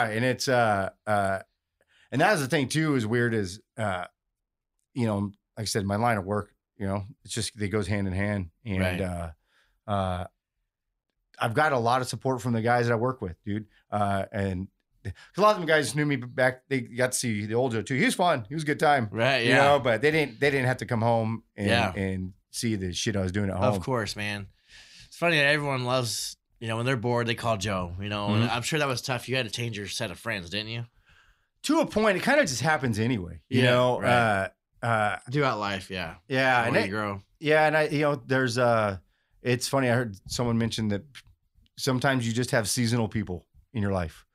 and it's uh, uh and that's the thing too. Is weird, is uh, you know, like I said, my line of work. You know, it's just it goes hand in hand. And right. uh uh I've got a lot of support from the guys that I work with, dude. Uh and a lot of them guys knew me back they got to see the old Joe too. He was fun, he was a good time. Right, yeah. You know, but they didn't they didn't have to come home and yeah. and see the shit I was doing at home. Of course, man. It's funny that everyone loves you know, when they're bored, they call Joe, you know. Mm-hmm. And I'm sure that was tough. You had to change your set of friends, didn't you? To a point, it kind of just happens anyway, you yeah, know. Right. Uh uh do out life yeah yeah that's and they grow yeah and i you know there's uh it's funny i heard someone mention that sometimes you just have seasonal people in your life